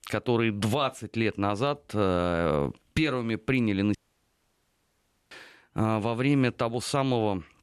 которые 20 лет назад первыми приняли на во время того самого